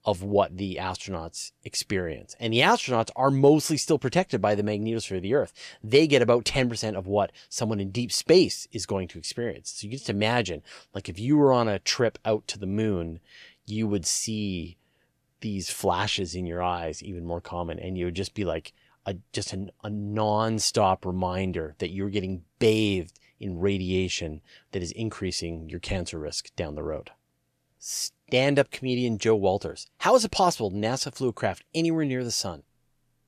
of what the astronauts experience. And the astronauts are mostly still protected by the magnetosphere of the Earth. They get about 10% of what someone in deep space is going to experience. So you just imagine, like if you were on a trip out to the moon, you would see these flashes in your eyes, even more common, and you would just be like a just an, a non-stop reminder that you're getting bathed in radiation that is increasing your cancer risk down the road. Stand up comedian Joe Walters. How is it possible NASA flew a craft anywhere near the sun?